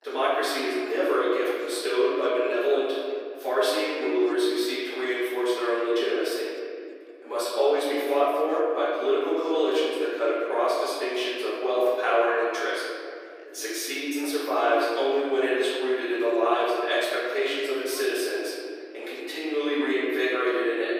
democracy is never a gift bestowed by benevolent far seeing rulers who seek to reinforce their own legitimacy it must always be fought for by political coalitions that cut across distinctions of wealth power and interest it succeeds and survives only when it is rooted in the lives and expectations of its citizens and continually reinvigorated in